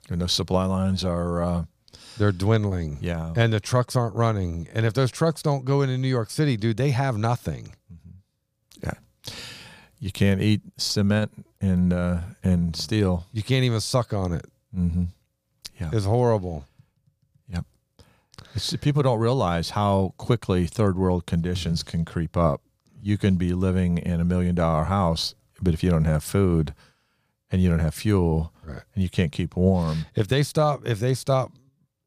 And those supply lines are. Uh, They're dwindling. Yeah. And the trucks aren't running. And if those trucks don't go into New York City, dude, they have nothing. Mm-hmm. Yeah. You can't eat cement and uh, and steel. You can't even suck on it. Mm-hmm. Yeah. It's horrible. Yep. It's, people don't realize how quickly third world conditions can creep up. You can be living in a million dollar house, but if you don't have food, and you don't have fuel right. and you can't keep warm if they stop if they stop